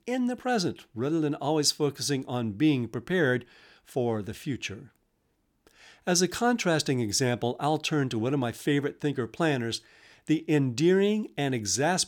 in the present rather than always focusing on being prepared for the future as a contrasting example i'll turn to one of my favorite thinker planners the endearing and